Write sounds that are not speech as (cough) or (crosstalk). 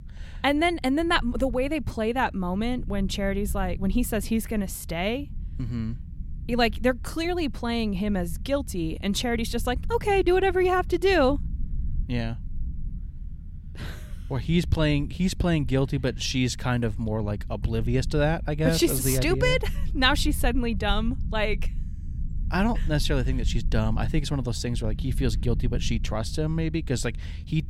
And then and then that the way they play that moment when Charity's like when he says he's gonna stay, you mm-hmm. like they're clearly playing him as guilty, and Charity's just like, okay, do whatever you have to do. Yeah. (laughs) well he's playing he's playing guilty but she's kind of more like oblivious to that i guess but she's is stupid (laughs) now she's suddenly dumb like i don't necessarily think that she's dumb i think it's one of those things where like he feels guilty but she trusts him maybe because like he